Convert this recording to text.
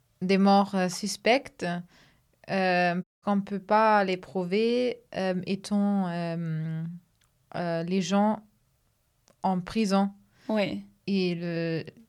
des morts suspectes euh, parce qu'on ne peut pas les prouver euh, étant euh, euh, les gens en prison. Oui. Et le,